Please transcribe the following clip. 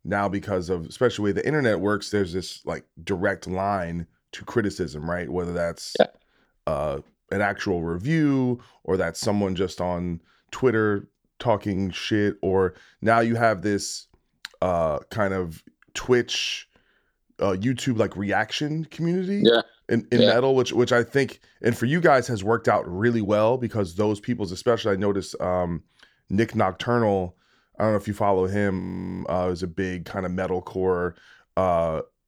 now because of especially the way the internet works there's this like direct line to criticism right whether that's yeah. uh an actual review or that someone just on twitter talking shit or now you have this uh kind of twitch uh youtube like reaction community yeah. in, in yeah. metal which which i think and for you guys has worked out really well because those people's especially i noticed um nick nocturnal i don't know if you follow him uh was a big kind of metal core uh